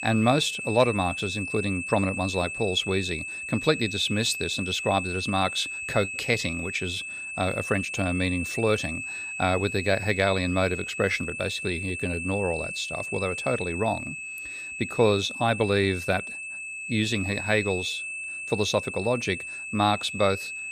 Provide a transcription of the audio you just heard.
And most, a lot of Marxists, including prominent ones like Paul Sweezy, completely dismissed this and described it as Marx coquetting, which is a French term meaning flirting, uh, with the Hegelian mode of expression. But basically, you can ignore all that stuff. Well, they were totally wrong because I believe that using Hegel's philosophical logic, Marx both.